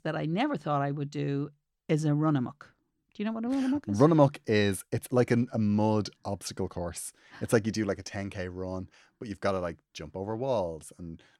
that I never thought I would do is a run amok. Do you know what a run amok is? Run amok is, it's like an, a mud obstacle course. It's like you do like a 10k run, but you've got to like jump over walls and